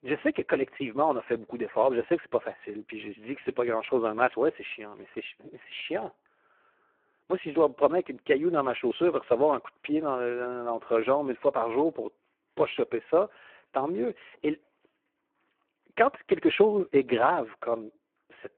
Je sais que collectivement, on a fait beaucoup d'efforts. Je sais que c'est pas facile. Puis je dis que c'est pas grand-chose un masque. Ouais, c'est chiant, mais c'est, mais c'est chiant. Moi, si je dois me promener avec une caillou dans ma chaussure pour recevoir un coup de pied dans, le, dans l'entrejambe une fois par jour pour pas choper ça, tant mieux. Et Quand quelque chose est grave comme